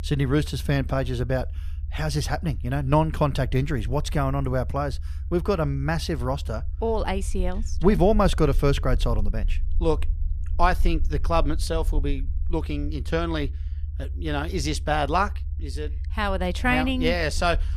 Sydney Roosters fan pages about how's this happening? You know, non contact injuries, what's going on to our players. We've got a massive roster. All ACLs. John. We've almost got a first grade side on the bench. Look, I think the club itself will be looking internally at, you know, is this bad luck? Is it how are they training? Now? Yeah, so